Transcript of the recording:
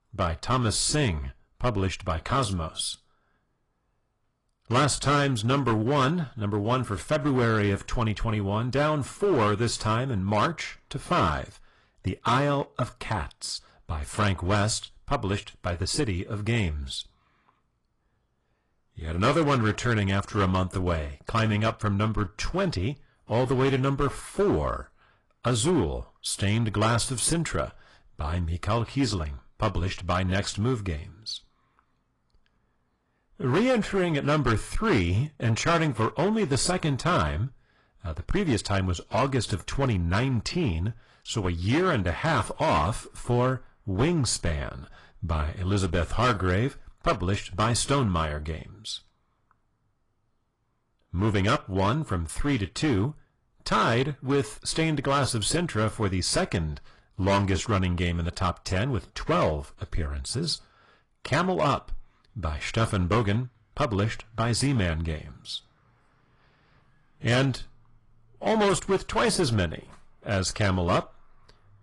by Thomas Singh, published by Cosmos. Last time's number one, number one for February of 2021, down four this time in March to five. The Isle of Cats by Frank West, published by The City of Games. Yet another one returning after a month away, climbing up from number 20 all the way to number four. Azul, Stained Glass of Sintra by Mikael Kiesling, published by Next Move Games. Reentering at number three and charting for only the second time, uh, the previous time was August of 2019, so a year and a half off for Wingspan by Elizabeth Hargrave, published by StoneMeyer Games. Moving up one from three to two, tied with Stained Glass of Sintra for the second longest-running game in the top 10 with 12 appearances, Camel Up. By Stefan Bogen, published by Z Man Games. And almost with twice as many as Camel Up,